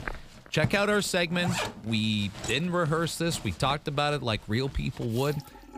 Check out our segment we didn't rehearse this we talked about it like real people would